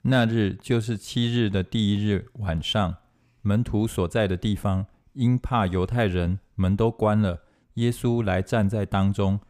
那日就是七日的第一日晚上，门徒所在的地方，因怕犹太人，门都关了。耶稣来站在当中